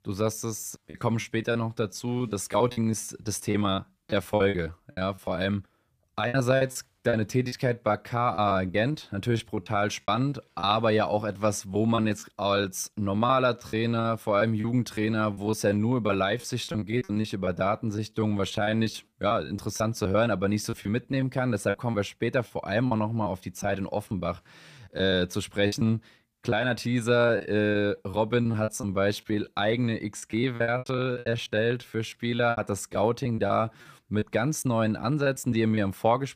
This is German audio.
Du sagst es, wir kommen später noch dazu. Das Scouting ist das Thema der Folge. Ja, vor allem einerseits Deine Tätigkeit bei K.A. Agent, natürlich brutal spannend, aber ja auch etwas, wo man jetzt als normaler Trainer, vor allem Jugendtrainer, wo es ja nur über Live-Sichtung geht und nicht über Datensichtung, wahrscheinlich ja, interessant zu hören, aber nicht so viel mitnehmen kann. Deshalb kommen wir später vor allem auch nochmal auf die Zeit in Offenbach äh, zu sprechen. Kleiner Teaser, äh, Robin hat zum Beispiel eigene XG-Werte erstellt für Spieler, hat das Scouting da mit ganz neuen Ansätzen, die er mir im